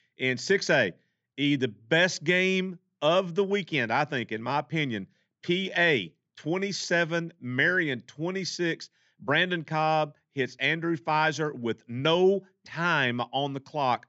In 6A, e, the best game of the weekend, I think, in my opinion, PA 27, Marion 26. Brandon Cobb hits Andrew Fiser with no time on the clock